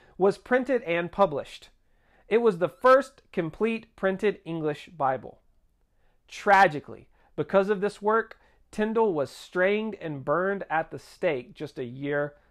was printed and published. It was the first complete printed English Bible. Tragically, because of this work, Tyndall was strained and burned at the stake just a year